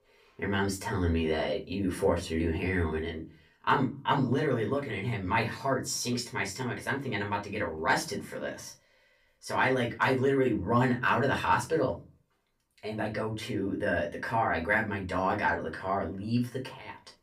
Your mom's telling me that you forced her to do heroin. And I'm, I'm literally looking at him. My heart sinks to my stomach because I'm thinking I'm about to get arrested for this. So I like, I literally run out of the hospital, and I go to the, the car, I grab my dog out of the car, leave the cat,